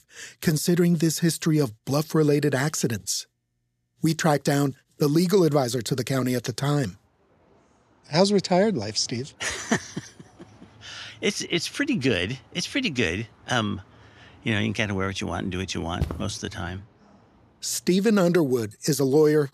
considering this history of bluff related accidents? We tracked down the legal advisor to the county at the time. How's retired life, Steve? it's, it's pretty good. It's pretty good. Um, you know, you can kind of wear what you want and do what you want most of the time. Stephen Underwood is a lawyer